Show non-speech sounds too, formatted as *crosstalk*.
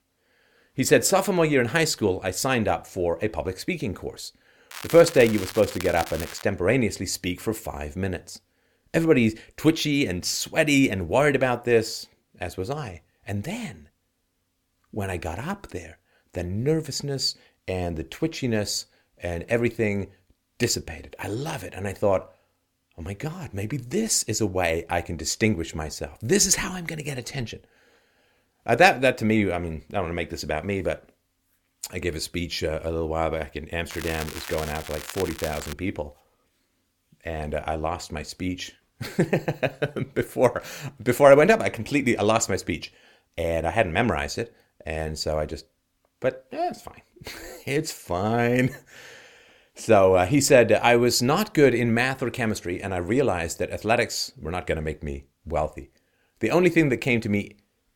He said, Sophomore year in high school, I signed up for a public speaking course. The first day, you were supposed to get up and extemporaneously speak for five minutes. Everybody's twitchy and sweaty and worried about this, as was I. And then, when I got up there, the nervousness and the twitchiness and everything dissipated. I love it, and I thought, "Oh my God, maybe this is a way I can distinguish myself. This is how I'm going to get attention." Uh, that that to me, I mean, I don't want to make this about me, but I gave a speech uh, a little while back in Amsterdam that was going out to like forty thousand people, and uh, I lost my speech *laughs* before before I went up. I completely I lost my speech, and I hadn't memorized it. And so I just, but yeah, it's fine. *laughs* it's fine. So uh, he said, I was not good in math or chemistry. And I realized that athletics were not going to make me wealthy. The only thing that came to me